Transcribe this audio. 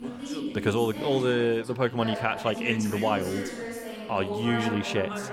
because all the all the, the Pokemon you catch like in the wild are usually shits,